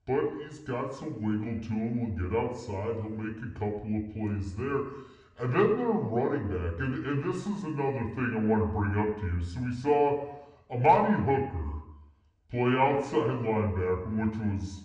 but he's got some wiggle to him. He'll get outside, he'll make a couple of plays there. And then they're running back. And, and this is another thing I want to bring up to you. So we saw Amati Hooker play outside linebacker, which was